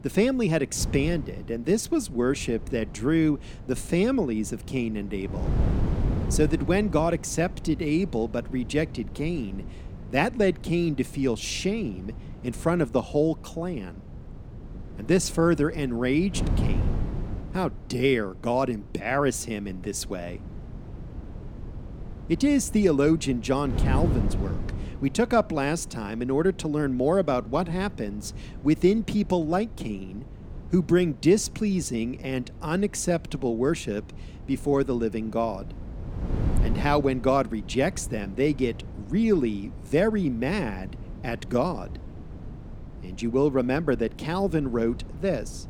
the family had expanded and this was worship that drew the families of cain and abel. So that when God accepted Abel but rejected Cain, that led Cain to feel shame in front of the whole clan. And this further enraged Cain. How dare God embarrass him in this way? It is theologian John Calvin's work we took up last time in order to learn more about what happens within people like Cain who bring displeasing and unacceptable worship before the living God. And how, when God rejects them, they get really very mad at God. And you will remember that Calvin wrote this